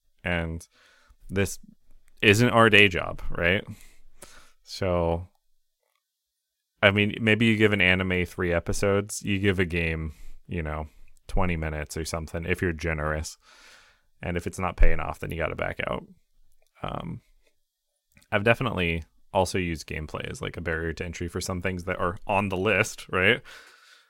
and this isn't our day job right so. I mean, maybe you give an anime three episodes, you give a game, you know, 20 minutes or something if you're generous. And if it's not paying off, then you got to back out. Um, I've definitely also used gameplay as like a barrier to entry for some things that are on the list, right?